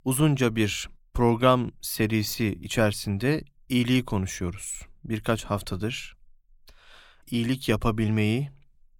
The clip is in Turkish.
Uzunca bir program serisi içerisinde iyiliği konuşuyoruz Birkaç haftadır iyilik yapabilmeyi